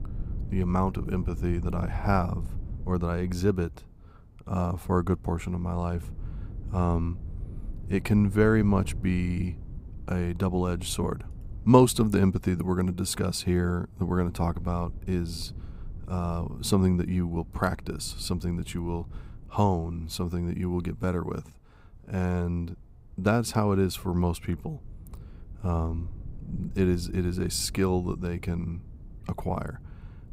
the amount of empathy that I have or that I exhibit uh, for a good portion of my life, um, it can very much be. A double-edged sword. Most of the empathy that we're going to discuss here, that we're going to talk about, is uh, something that you will practice, something that you will hone, something that you will get better with, and that's how it is for most people. Um, it is it is a skill that they can acquire,